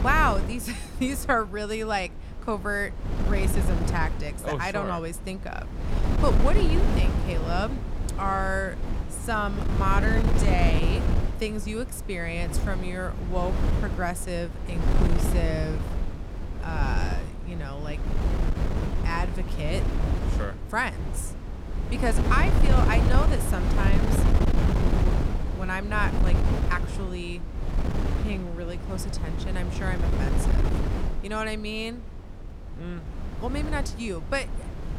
wow, these these are really like covert racism tactics that oh, sure. I don't always think of. But what do you think Caleb are some modern day Things you experience from your woke, progressive, inclusive, uh, you know, like advocate. Sure. Friends. Because I feel I know that sometimes w- when I'm not like actually paying really close attention, I'm sure I'm offensive. You know what I mean? Mm. Well, maybe not to you, but